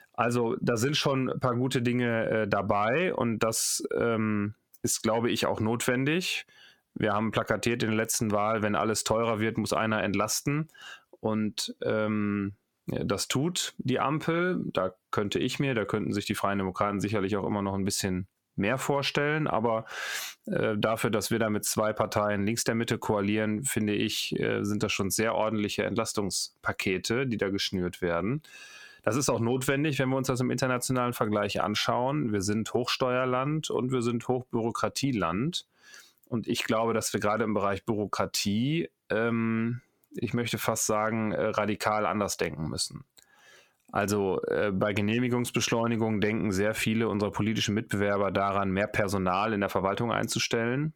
Also, da sind schon ein paar gute Dinge äh, dabei und das ähm, ist, glaube ich, auch notwendig. Wir haben plakatiert in der letzten Wahl, wenn alles teurer wird, muss einer entlasten und ähm, das tut die Ampel, da könnte ich mir, da könnten sich die freien Demokraten sicherlich auch immer noch ein bisschen mehr vorstellen. Aber äh, dafür, dass wir da mit zwei Parteien links der Mitte koalieren, finde ich, äh, sind das schon sehr ordentliche Entlastungspakete, die da geschnürt werden. Das ist auch notwendig, wenn wir uns das im internationalen Vergleich anschauen. Wir sind Hochsteuerland und wir sind Hochbürokratieland. Und ich glaube, dass wir gerade im Bereich Bürokratie. Ähm, ich möchte fast sagen, radikal anders denken müssen. Also bei Genehmigungsbeschleunigung denken sehr viele unserer politischen Mitbewerber daran, mehr Personal in der Verwaltung einzustellen,